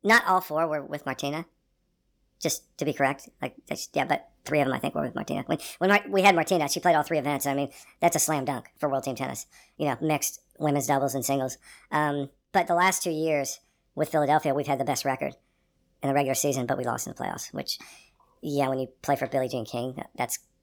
not all four were with Martina, just to be correct. Like, yeah, but three of them I think were with Martina when, when Mar- we had Martina she played all three events and I mean that's a slam dunk for world team tennis you know mixed women's doubles and singles um, but the last two years with Philadelphia we've had the best record in the regular season but we lost in the playoffs which yeah when you play for Billie Jean King that's